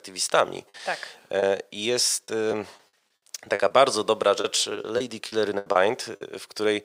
I tak. jest taka bardzo dobra rzecz Lady Killer in a Bind, w której,